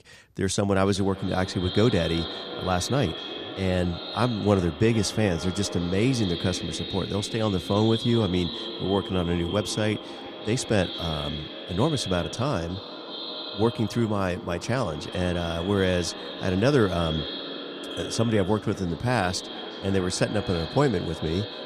there's someone. I was working actually with GoDaddy last night, mm-hmm. and I'm one of their biggest fans. They're just amazing. Their customer support—they'll stay on the phone with you. I mean, we're working on a new website. They spent um, enormous amount of time working through my my challenge. And uh, whereas I had another um, somebody I've worked with in the past, and they were setting up an appointment with me,